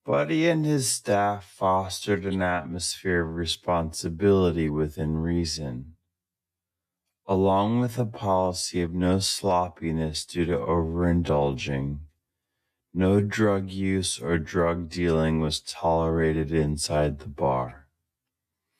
Buddy and his staff fostered an atmosphere of responsibility within reason, along with a policy of no sloppiness due to overindulging. No drug use or drug dealing was tolerated inside the bar,